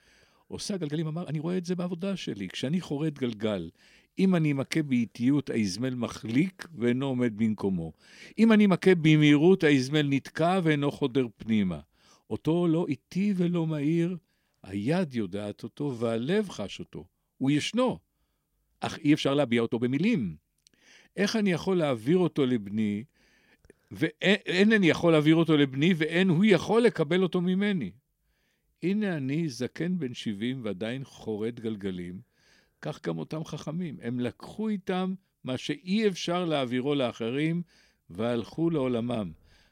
עושה הגלגלים אמר, אני רואה את זה בעבודה שלי. כשאני חורד גלגל, אם אני מכה באיטיות, האיזמל מחליק ואינו עומד במקומו. אם אני מכה במהירות, האיזמל נתקע ואינו חודר פנימה. אותו לא איטי ולא מהיר. היד יודעת אותו והלב חש אותו, הוא ישנו, אך אי אפשר להביע אותו במילים. איך אני יכול להעביר אותו לבני, ואין אני יכול להעביר אותו לבני, ואין הוא יכול לקבל אותו ממני. הנה אני זקן בן 70, ועדיין חורד גלגלים, כך גם אותם חכמים. הם לקחו איתם מה שאי אפשר להעבירו לאחרים, והלכו לעולמם.